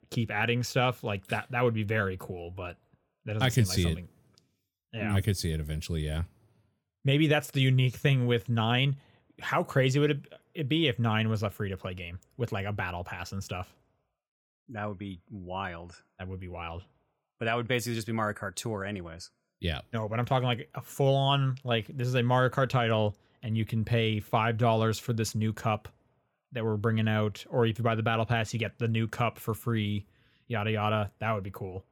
keep adding stuff like that. That would be very cool. But that does I seem could like see. It. Yeah, I, mean, I could see it eventually. Yeah. Maybe that's the unique thing with nine. How crazy would it be if Nine was a free to play game with like a battle pass and stuff? That would be wild. That would be wild. But that would basically just be Mario Kart Tour, anyways. Yeah. No, but I'm talking like a full on, like, this is a Mario Kart title and you can pay $5 for this new cup that we're bringing out. Or if you buy the battle pass, you get the new cup for free, yada, yada. That would be cool.